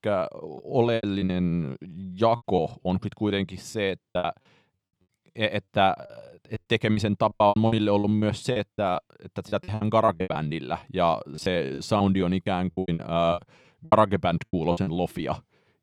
oleellinen jako, on kuitenkin se, että, että, että, että tekemisen tapa on monille ollut myös se, että, että, sitä tehdään garagebändillä ja se soundi on ikään kuin äh, kuulosen Lofia.